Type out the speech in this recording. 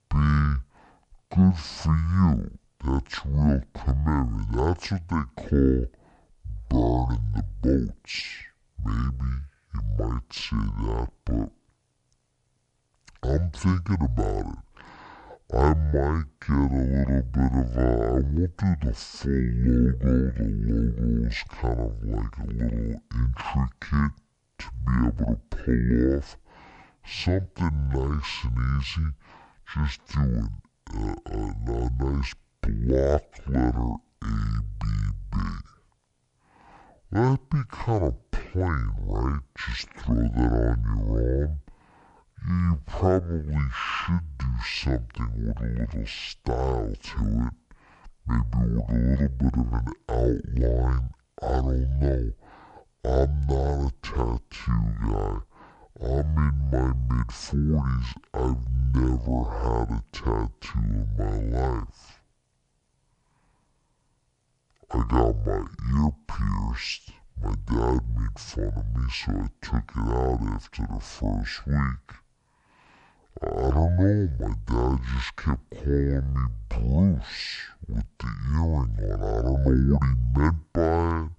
B, good for you. That's real commitment. That's what they call burning the boats. Maybe you might say that, but I'm thinking about it. I might get a little bit of a, I won't do the full logo. The logo is kind of like a little intricate to be able to pull off. Something nice and easy, just do a, a, a nice block letter ABB. Well, that'd be kind of plain, right? Just throw that on your arm. Yeah, you probably should do something with a little style to it, maybe with a little bit of an outline. I don't know. I'm not a tattoo guy. I'm in my mid 40s. I've never had a tattoo in my life. I got my ear pierced. My dad made fun of me, so I took it out after the first week. I don't know. My dad just kept calling me Bruce with the earring on. I don't know what he meant by it.